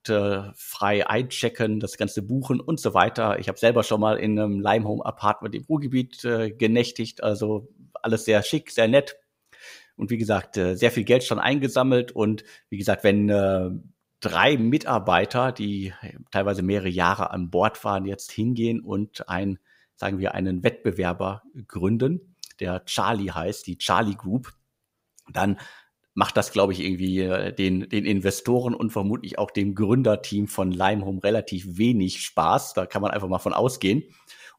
einchecken, das Ganze buchen und so weiter. Ich habe selber schon mal in einem Limehome-Apartment im Ruhrgebiet äh, genächtigt. Also alles sehr schick, sehr nett. Und wie gesagt, sehr viel Geld schon eingesammelt. Und wie gesagt, wenn drei Mitarbeiter, die teilweise mehrere Jahre an Bord waren, jetzt hingehen und ein, sagen wir, einen Wettbewerber gründen, der Charlie heißt, die Charlie Group, dann macht das, glaube ich, irgendwie den, den Investoren und vermutlich auch dem Gründerteam von Limehome relativ wenig Spaß. Da kann man einfach mal von ausgehen.